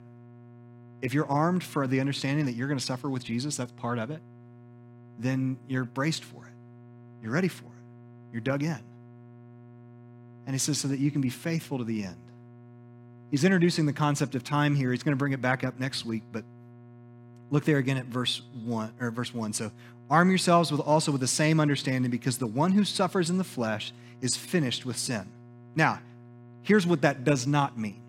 if you're armed for the understanding that you're going to suffer with Jesus, that's part of it, then you're braced for it, you're ready for it you're dug in and he says so that you can be faithful to the end he's introducing the concept of time here he's going to bring it back up next week but look there again at verse one or verse one so arm yourselves with also with the same understanding because the one who suffers in the flesh is finished with sin now here's what that does not mean